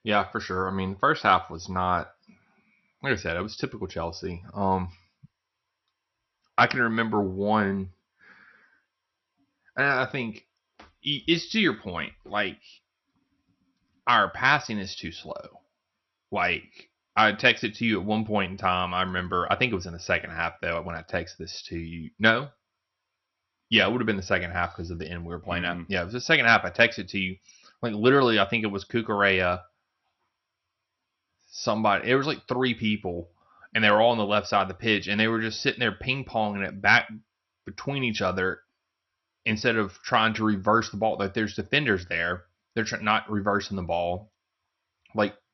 Yeah, for sure. I mean, the first half was not like I said. It was typical Chelsea. Um, I can remember one, and I think it's to your point, like. Our passing is too slow. Like I texted to you at one point in time. I remember. I think it was in the second half though when I texted this to you. No. Yeah, it would have been the second half because of the end we were playing mm-hmm. at. Yeah, it was the second half. I texted to you. Like literally, I think it was Kukurea. Somebody. It was like three people, and they were all on the left side of the pitch, and they were just sitting there ping ponging it back between each other, instead of trying to reverse the ball. Like there's defenders there. They're not reversing the ball. Like,